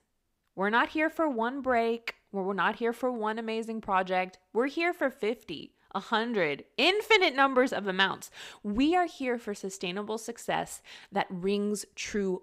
We're not here for one break, we're not here for one amazing project, we're here for 50. A hundred infinite numbers of amounts. We are here for sustainable success that rings true